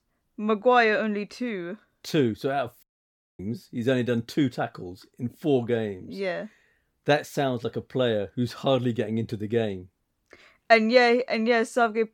Maguire only two. Two so out of four games, he's only done two tackles in four games. Yeah, that sounds like a player who's hardly getting into the game, and yeah, and yeah, Southgate